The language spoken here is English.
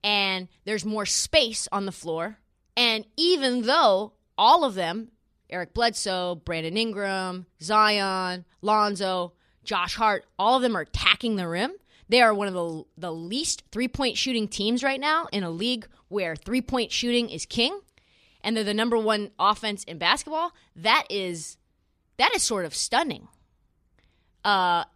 and there's more space on the floor. And even though all of them Eric Bledsoe, Brandon Ingram, Zion, Lonzo, Josh Hart, all of them are tacking the rim, they are one of the, the least three point shooting teams right now in a league where three point shooting is king. And they're the number one offense in basketball. That is, that is sort of stunning. Uh,